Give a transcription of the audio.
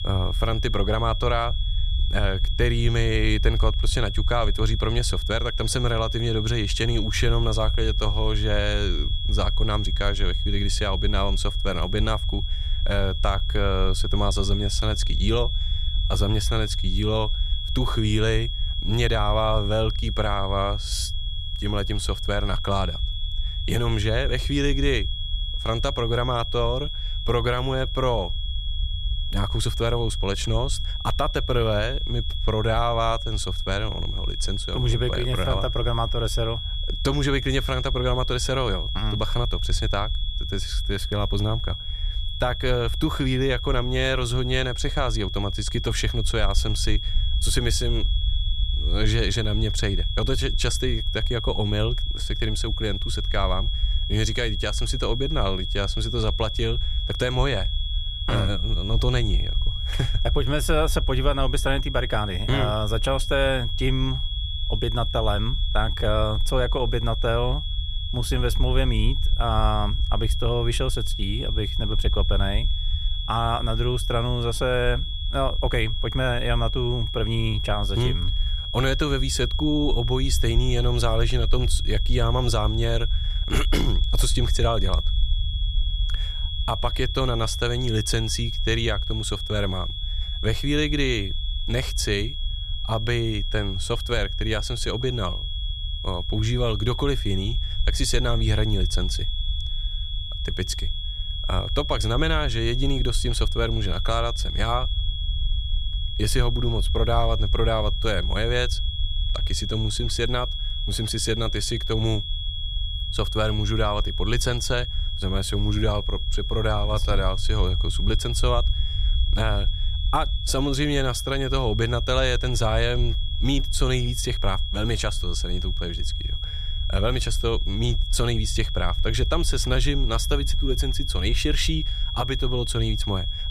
franty programátora, uh, který mi ten kód prostě naťuká a vytvoří pro mě software, tak tam jsem relativně dobře ještěný už jenom na základě toho, že zákon nám říká, že ve chvíli, kdy si já objednávám software na objednávku, uh, tak uh, se to má za zaměstnanecký dílo a zaměstnanecký dílo v tu chvíli mně dává velký práva s tímhletím software nakládat. Jenomže ve chvíli, kdy franta programátor programuje pro nějakou softwarovou společnost a ta teprve mi prodává ten software, ono mi ho licencuje. To může být klidně franta programátor SRO? To může být klidně franta programátor SRO, jo. Mm. To bacha na to, přesně tak. To, to je skvělá to je poznámka. Tak v tu chvíli, jako na mě rozhodně nepřechází automaticky to všechno, co já jsem si, co si myslím, že, že na mě přejde. Já to je častý taky jako omyl, se kterým se u klientů setkávám, Že říkají, já jsem si to objednal, liť, já jsem si to zaplatil, tak to je moje. Mm. No to není jako. tak pojďme se zase podívat na obě strany té barikány. Mm. Uh, začal jste tím objednatelem, tak uh, co jako objednatel musím ve smlouvě mít, uh, abych z toho vyšel se ctí, abych nebyl překvapený. a na druhou stranu zase, no, OK, pojďme já na tu první část zatím. Mm. Ono je to ve výsledku obojí stejný, jenom záleží na tom, jaký já mám záměr a co s tím chci dál dělat. A pak je to na nastavení licencí, který já k tomu software mám. Ve chvíli, kdy nechci, aby ten software, který já jsem si objednal, používal kdokoliv jiný, tak si sjednám výhradní licenci. Typicky. A to pak znamená, že jediný, kdo s tím software může nakládat, jsem já, Jestli ho budu moc prodávat, neprodávat, to je moje věc. Taky si to musím sjednat. Musím si sjednat, jestli k tomu software můžu dávat i pod licence, jestli ho můžu dál přeprodávat a dál si ho jako sublicencovat. A samozřejmě, na straně toho objednatele je ten zájem mít co nejvíc těch práv. Velmi často zase není to úplně vždycky, jo velmi často mít co nejvíc těch práv. Takže tam se snažím nastavit si tu licenci co nejširší, aby to bylo co nejvíc moje.